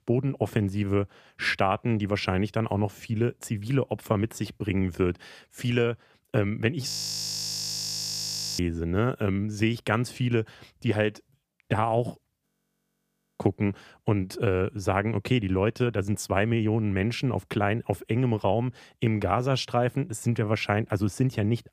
Bodenoffensive starten, die wahrscheinlich dann auch noch viele zivile Opfer mit sich bringen wird. Viele, ähm, wenn ich lese, ne, ähm, sehe ich ganz viele, die halt da auch, gucken und äh, sagen, okay, die Leute, da sind zwei Millionen Menschen auf klein, auf engem Raum im Gazastreifen. Es sind ja wahrscheinlich, also es sind ja nicht